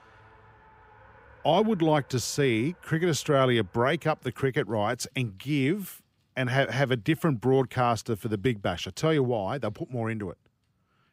i would like to see cricket australia break up the cricket rights and give and have, have a different broadcaster for the big bash i tell you why they'll put more into it